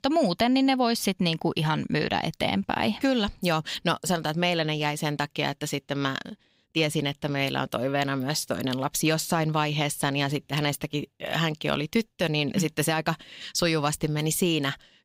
muuten niin ne voisi sitten niin ihan myydä eteenpäin. Kyllä, joo. No sanotaan, että meillä ne jäi sen takia, että sitten mä Tiesin, että meillä on toiveena myös toinen lapsi jossain vaiheessa niin ja sitten hänestäkin hänkin oli tyttö, niin mm. sitten se aika sujuvasti meni siinä.